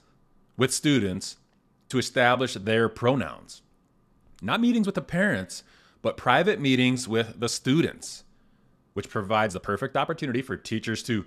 with students to establish their pronouns not meetings with the parents but private meetings with the students which provides the perfect opportunity for teachers to